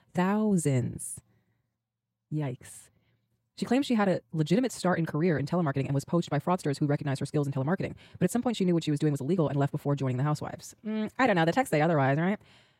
thousands. Yikes. She claims she had a legitimate start in career in telemarketing and was poached by fraudsters who recognized her skills in telemarketing. But at some point, she knew what she was doing was illegal and left before joining the Housewives. Mm, I don't know. The text say otherwise, right? In April